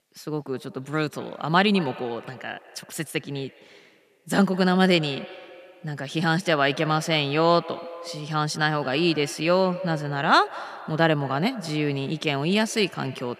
すごくちょっとブルートルあまりにもこう、なんか直接的に残酷なまでに何か批判してはいけませんよと批判しない方がいいですよなぜならもう誰もがね自由に意見を言いやすい環境